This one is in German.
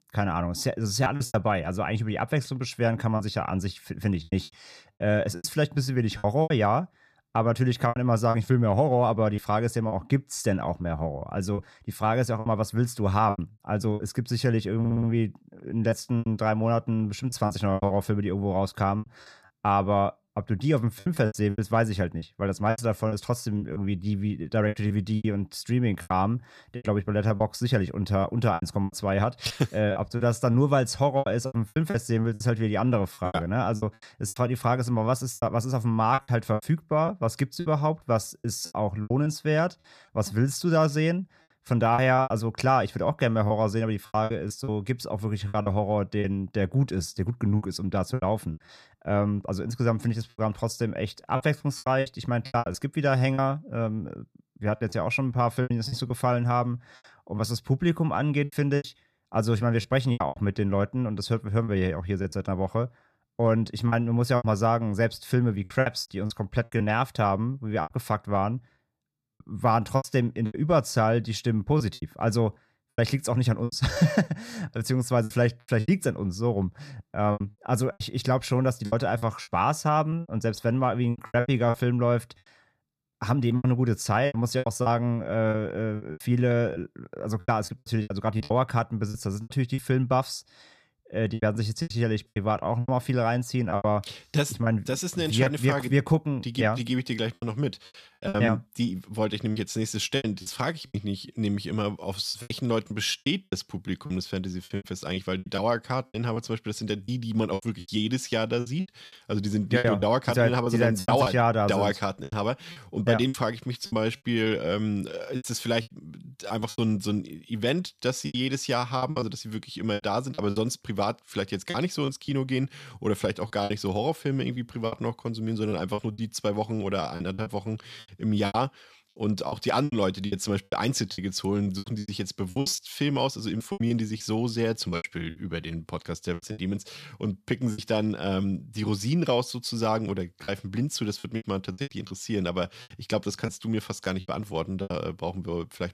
keine Ahnung, es ist ja alles dabei. Also eigentlich über die Abwechslung beschweren kann man sich ja an sich, f- finde ich nicht. Äh, es ist vielleicht ein bisschen wenig Horror, ja. Aber natürlich kann man immer sagen, ich will mehr Horror, aber die Frage ist ja immer auch, gibt es denn auch mehr Horror? Also die Frage ist ja auch immer, was willst du haben? Also es gibt sicherlich irgendwie in den letzten drei Monaten bestimmt 20 neue Horrorfilme, die irgendwo rauskamen. Aber. Ob du die auf dem Filmfest sehen willst, weiß ich halt nicht, weil das meiste davon ist trotzdem irgendwie die Director DVD und Streaming-Kram, der glaube ich bei Letterbox sicherlich unter, unter 1,2 hat. äh, ob du das dann nur, weil es Horror ist, auf dem Filmfest sehen willst, ist halt wieder die andere Frage. Ja. Ne? Also es, die Frage ist immer: was ist, da, was ist auf dem Markt halt verfügbar? Was gibt es überhaupt? Was ist auch lohnenswert? Was willst du da sehen? Von daher, also klar, ich würde auch gerne mehr Horror sehen, aber die Frage ist so: gibt es auch wirklich gerade Horror, den, der gut ist, der gut genug ist, um da zu laufen? Ähm, also insgesamt finde ich das Programm trotzdem echt abwechslungsreich. Ich meine, klar, es gibt wieder Hänger. Ähm, wir hatten jetzt ja auch schon ein paar Filme, die uns nicht so gefallen haben. Und was das Publikum angeht, finde ich, also ich meine, wir sprechen ja auch mit den Leuten und das hören wir ja auch hier jetzt seit einer Woche. Und ich meine, man muss ja auch mal sagen, selbst Filme wie Crabs die uns komplett genervt haben, wie wir abgefuckt waren, waren trotzdem in der Überzahl die Stimmen positiv. Also, vielleicht liegt es auch nicht an uns. Beziehungsweise, vielleicht, vielleicht liegt es an uns, so rum. Ähm, also, ich, ich glaube schon, dass die Leute einfach Spaß haben. Und selbst wenn mal wie ein crappiger Film läuft, haben die immer noch eine gute Zeit. Man muss ja auch sagen, äh, viele, also klar, es gibt natürlich, also gerade die Dauerkartenbesitzer das sind natürlich die Filmbuffs. Die werden sich jetzt sicherlich privat auch noch mal viel reinziehen, aber das, ich meine, das ist eine entscheidende wir, Frage. Wir, wir gucken, die gebe ja. geb ich dir gleich mal noch mit. Ähm, ja. Die wollte ich nämlich jetzt nächstes stellen. Das frage ich mich nicht, nämlich immer, aus welchen Leuten besteht das Publikum des Fantasy Filmfest eigentlich, weil die Dauerkarteninhaber zum Beispiel, das sind ja die, die man auch wirklich jedes Jahr da sieht. Also die sind nicht ja, nur Dauerkarteninhaber, ja, sondern Dauer, da Dauerkarteninhaber. Sind. Und bei ja. denen frage ich mich zum Beispiel, ähm, ist das vielleicht einfach so ein, so ein Event, das sie jedes Jahr haben, also dass sie wirklich immer da sind, aber sonst privat vielleicht jetzt gar nicht so ins Kino gehen oder vielleicht auch gar nicht so Horrorfilme irgendwie privat noch konsumieren, sondern einfach nur die zwei Wochen oder eineinhalb Wochen im Jahr. Und auch die anderen Leute, die jetzt zum Beispiel Einzeltickets holen, suchen die sich jetzt bewusst Filme aus, also informieren die sich so sehr zum Beispiel über den Podcast Devils and Demons und picken sich dann ähm, die Rosinen raus sozusagen oder greifen blind zu. Das würde mich mal tatsächlich interessieren. Aber ich glaube, das kannst du mir fast gar nicht beantworten. Da äh, brauchen wir